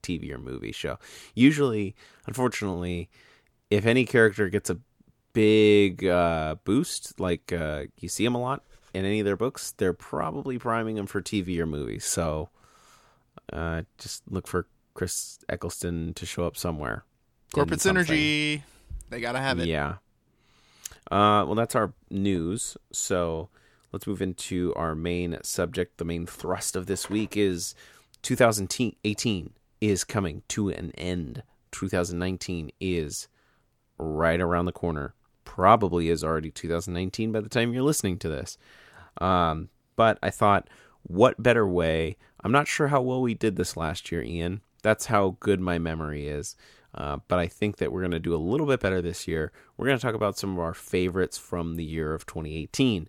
TV or movie show. Usually, unfortunately, if any character gets a big uh, boost, like uh, you see him a lot in any of their books, they're probably priming him for TV or movies. So uh, just look for Chris Eccleston to show up somewhere. Corporate synergy. Something. They got to have it. Yeah. Uh, well, that's our news. So let's move into our main subject. The main thrust of this week is 2018 is coming to an end. 2019 is right around the corner. Probably is already 2019 by the time you're listening to this. Um, but I thought, what better way? I'm not sure how well we did this last year, Ian. That's how good my memory is. Uh, but I think that we're going to do a little bit better this year. We're going to talk about some of our favorites from the year of 2018.